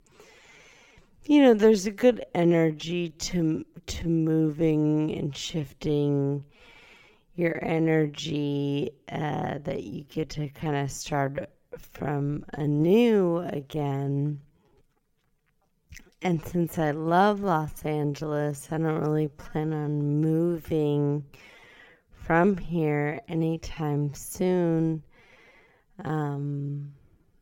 you know, there's a good energy to, to moving and shifting your energy uh, that you get to kind of start from anew again. And since I love Los Angeles, I don't really plan on moving from here anytime soon, um,